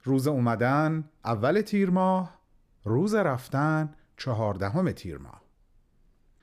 روز اومدن اول تیر ماه روز رفتن چهاردهم تیر ماه